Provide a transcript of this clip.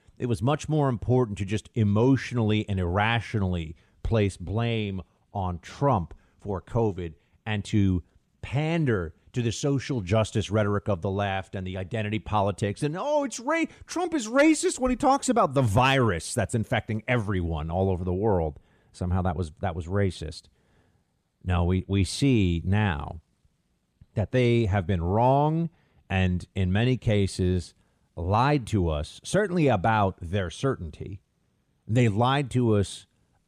it was much more important to just emotionally and irrationally place blame on Trump for COVID and to pander to the social justice rhetoric of the left and the identity politics. And oh, it's ra- Trump is racist when he talks about the virus that's infecting everyone all over the world. Somehow that was, that was racist. No, we, we see now that they have been wrong and in many cases lied to us certainly about their certainty they lied to us